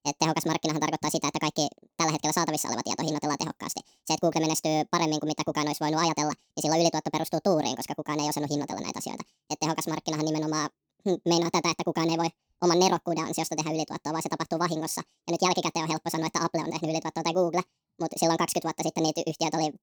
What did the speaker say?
Et tehokas markkinahan tarkoittaa sitä, että kaikki tällä hetkellä saatavissa oleva tieto hinnoitellaan tehokkaasti. Se, että Google menestyy paremmin kuin mitä kukaan olisi voinut ajatella, niin silloin ylituotto perustuu tuuriin, koska kukaan ei osannut hinnoitella näitä asioita. Et tehokas markkinahan nimenomaan meinaa tätä, että kukaan ei voi oman nerokkuuden ansiosta tehdä ylituottoa, vaan se tapahtuu vahingossa. Ja nyt jälkikäteen on helppo sanoa, että Apple on tehnyt ylituottoa tai Google, mutta silloin 20 vuotta sitten niitä yhtiöitä oli